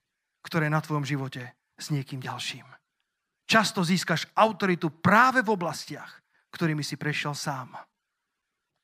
ktoré je na tvojom živote s niekým ďalším často získaš autoritu práve v oblastiach, ktorými si prešiel sám.